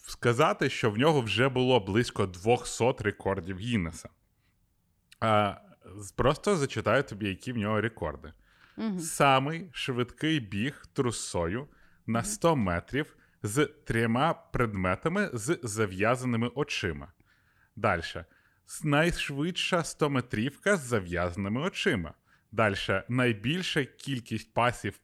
сказати, що в нього вже було близько 200 рекордів Єнеса. А, Просто зачитаю тобі, які в нього рекорди. Mm-hmm. Самий швидкий біг трусою на 100 метрів. З трьома предметами, з зав'язаними очима. Далі найшвидша стометрівка з зав'язаними очима. Далі найбільша кількість пасів